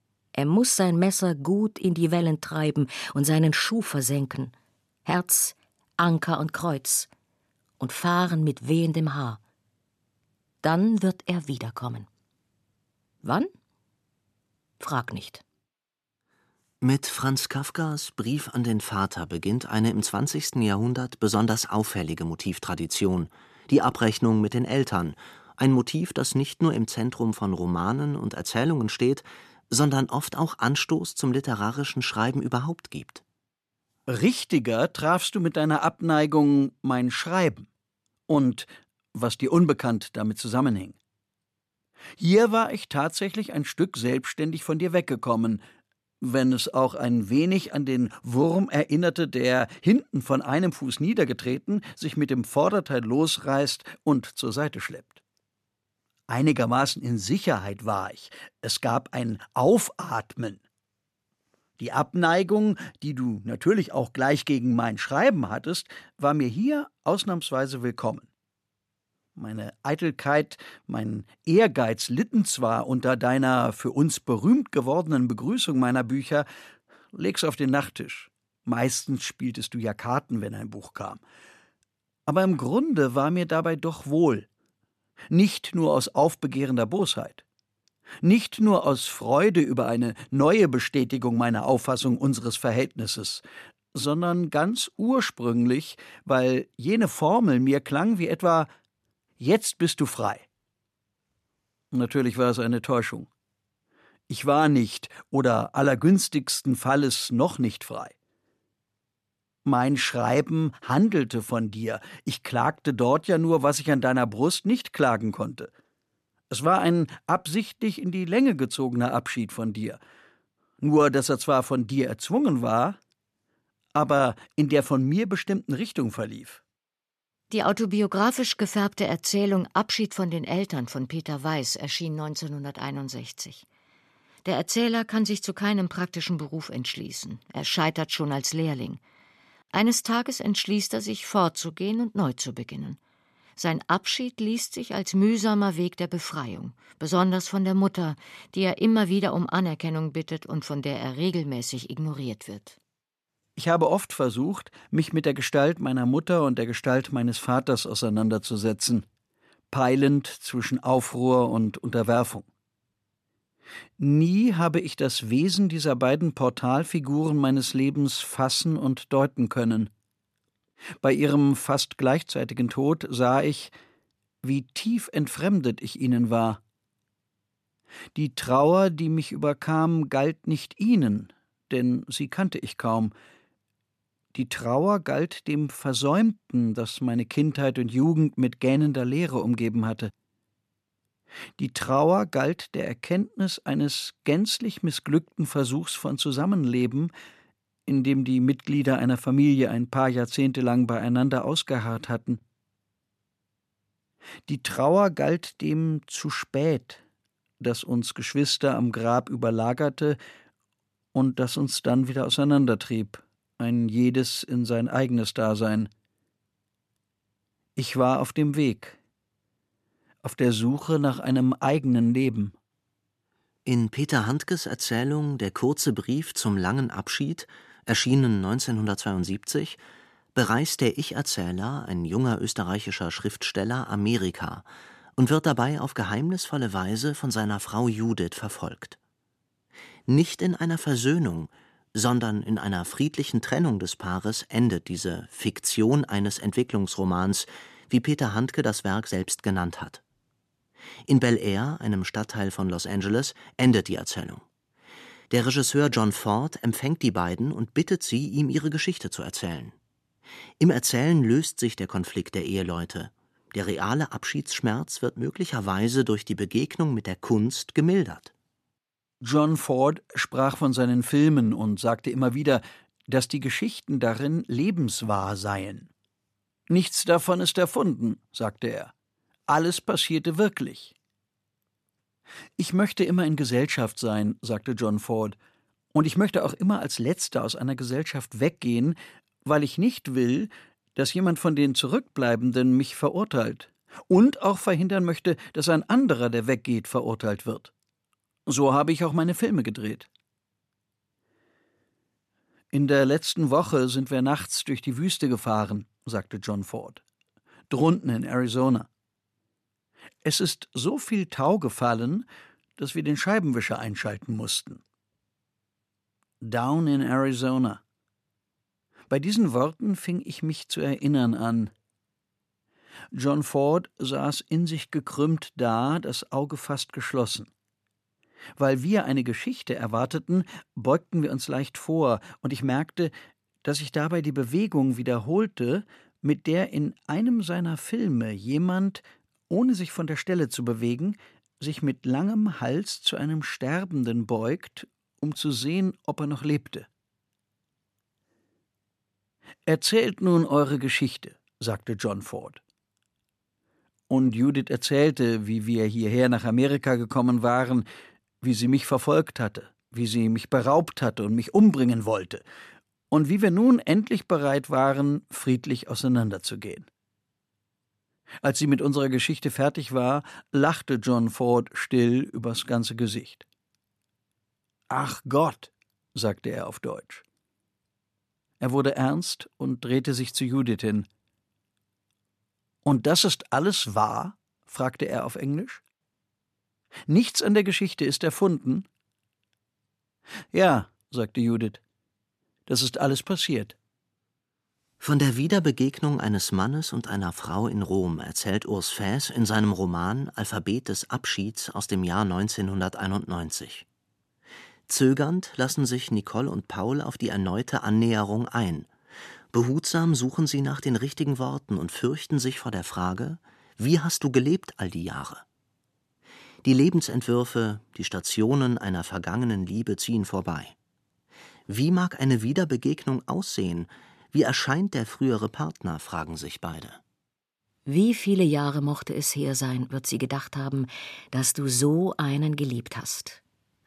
Er muss sein Messer gut in die Wellen treiben und seinen Schuh versenken. Herz, Anker und Kreuz. Und fahren mit wehendem Haar. Dann wird er wiederkommen. Wann? Frag nicht. Mit Franz Kafkas Brief an den Vater beginnt eine im 20. Jahrhundert besonders auffällige Motivtradition. Die Abrechnung mit den Eltern. Ein Motiv, das nicht nur im Zentrum von Romanen und Erzählungen steht, sondern oft auch Anstoß zum literarischen Schreiben überhaupt gibt. Richtiger trafst du mit deiner Abneigung mein Schreiben und was dir unbekannt damit zusammenhing. Hier war ich tatsächlich ein Stück selbstständig von dir weggekommen, wenn es auch ein wenig an den Wurm erinnerte, der hinten von einem Fuß niedergetreten, sich mit dem Vorderteil losreißt und zur Seite schleppt. Einigermaßen in Sicherheit war ich. Es gab ein Aufatmen. Die Abneigung, die du natürlich auch gleich gegen mein Schreiben hattest, war mir hier ausnahmsweise willkommen. Meine Eitelkeit, mein Ehrgeiz litten zwar unter deiner für uns berühmt gewordenen Begrüßung meiner Bücher, leg's auf den Nachttisch. Meistens spieltest du ja Karten, wenn ein Buch kam. Aber im Grunde war mir dabei doch wohl nicht nur aus aufbegehrender Bosheit, nicht nur aus Freude über eine neue Bestätigung meiner Auffassung unseres Verhältnisses, sondern ganz ursprünglich, weil jene Formel mir klang wie etwa, jetzt bist du frei. Natürlich war es eine Täuschung. Ich war nicht oder allergünstigsten Falles noch nicht frei. Mein Schreiben handelte von dir, ich klagte dort ja nur, was ich an deiner Brust nicht klagen konnte. Es war ein absichtlich in die Länge gezogener Abschied von dir, nur dass er zwar von dir erzwungen war, aber in der von mir bestimmten Richtung verlief. Die autobiografisch gefärbte Erzählung Abschied von den Eltern von Peter Weiß erschien 1961. Der Erzähler kann sich zu keinem praktischen Beruf entschließen, er scheitert schon als Lehrling. Eines Tages entschließt er sich, fortzugehen und neu zu beginnen. Sein Abschied liest sich als mühsamer Weg der Befreiung, besonders von der Mutter, die er immer wieder um Anerkennung bittet und von der er regelmäßig ignoriert wird. Ich habe oft versucht, mich mit der Gestalt meiner Mutter und der Gestalt meines Vaters auseinanderzusetzen, peilend zwischen Aufruhr und Unterwerfung. Nie habe ich das Wesen dieser beiden Portalfiguren meines Lebens fassen und deuten können. Bei ihrem fast gleichzeitigen Tod sah ich, wie tief entfremdet ich ihnen war. Die Trauer, die mich überkam, galt nicht ihnen, denn sie kannte ich kaum. Die Trauer galt dem Versäumten, das meine Kindheit und Jugend mit gähnender Leere umgeben hatte. Die Trauer galt der Erkenntnis eines gänzlich missglückten Versuchs von Zusammenleben, in dem die Mitglieder einer Familie ein paar Jahrzehnte lang beieinander ausgeharrt hatten. Die Trauer galt dem zu spät, das uns Geschwister am Grab überlagerte und das uns dann wieder auseinandertrieb, ein jedes in sein eigenes Dasein. Ich war auf dem Weg, auf der Suche nach einem eigenen Leben. In Peter Handkes Erzählung Der kurze Brief zum langen Abschied, erschienen 1972, bereist der Ich Erzähler, ein junger österreichischer Schriftsteller, Amerika und wird dabei auf geheimnisvolle Weise von seiner Frau Judith verfolgt. Nicht in einer Versöhnung, sondern in einer friedlichen Trennung des Paares endet diese Fiktion eines Entwicklungsromans, wie Peter Handke das Werk selbst genannt hat. In Bel Air, einem Stadtteil von Los Angeles, endet die Erzählung. Der Regisseur John Ford empfängt die beiden und bittet sie, ihm ihre Geschichte zu erzählen. Im Erzählen löst sich der Konflikt der Eheleute. Der reale Abschiedsschmerz wird möglicherweise durch die Begegnung mit der Kunst gemildert. John Ford sprach von seinen Filmen und sagte immer wieder, dass die Geschichten darin lebenswahr seien. Nichts davon ist erfunden, sagte er. Alles passierte wirklich. Ich möchte immer in Gesellschaft sein, sagte John Ford, und ich möchte auch immer als Letzter aus einer Gesellschaft weggehen, weil ich nicht will, dass jemand von den Zurückbleibenden mich verurteilt, und auch verhindern möchte, dass ein anderer, der weggeht, verurteilt wird. So habe ich auch meine Filme gedreht. In der letzten Woche sind wir nachts durch die Wüste gefahren, sagte John Ford, drunten in Arizona. Es ist so viel Tau gefallen, dass wir den Scheibenwischer einschalten mussten. Down in Arizona. Bei diesen Worten fing ich mich zu erinnern an John Ford saß in sich gekrümmt da, das Auge fast geschlossen. Weil wir eine Geschichte erwarteten, beugten wir uns leicht vor und ich merkte, dass ich dabei die Bewegung wiederholte, mit der in einem seiner Filme jemand ohne sich von der Stelle zu bewegen, sich mit langem Hals zu einem Sterbenden beugt, um zu sehen, ob er noch lebte. Erzählt nun eure Geschichte, sagte John Ford. Und Judith erzählte, wie wir hierher nach Amerika gekommen waren, wie sie mich verfolgt hatte, wie sie mich beraubt hatte und mich umbringen wollte, und wie wir nun endlich bereit waren, friedlich auseinanderzugehen. Als sie mit unserer Geschichte fertig war, lachte John Ford still übers ganze Gesicht. Ach Gott, sagte er auf Deutsch. Er wurde ernst und drehte sich zu Judith hin. Und das ist alles wahr? fragte er auf Englisch. Nichts an der Geschichte ist erfunden. Ja, sagte Judith, das ist alles passiert. Von der Wiederbegegnung eines Mannes und einer Frau in Rom erzählt Urs Faes in seinem Roman Alphabet des Abschieds aus dem Jahr 1991. Zögernd lassen sich Nicole und Paul auf die erneute Annäherung ein. Behutsam suchen sie nach den richtigen Worten und fürchten sich vor der Frage, wie hast du gelebt all die Jahre? Die Lebensentwürfe, die Stationen einer vergangenen Liebe ziehen vorbei. Wie mag eine Wiederbegegnung aussehen, wie erscheint der frühere Partner fragen sich beide. Wie viele Jahre mochte es hier sein, wird sie gedacht haben, dass du so einen geliebt hast.